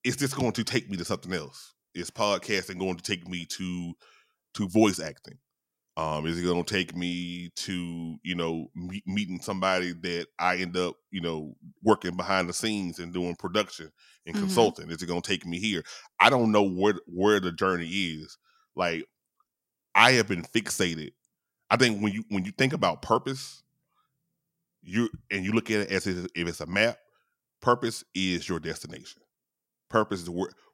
is this going to take me to something else? Is podcasting going to take me to to voice acting? Um, is it going to take me to you know meet, meeting somebody that I end up you know working behind the scenes and doing production and mm-hmm. consulting? Is it going to take me here? I don't know where where the journey is. Like I have been fixated. I think when you when you think about purpose, you and you look at it as if it's a map. Purpose is your destination. Purpose is